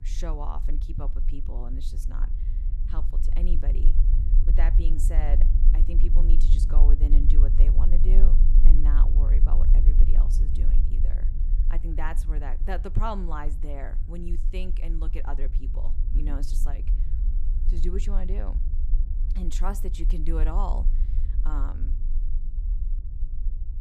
show off and keep up with people. And it's just not helpful to anybody. With that being said, I think people need to just go within and do what they want to do and not worry about what everybody else is doing either. I think that's where that that the problem lies there when you think and look at other people. Mm-hmm. You know, it's just like just do what you want to do and trust that you can do it all. Um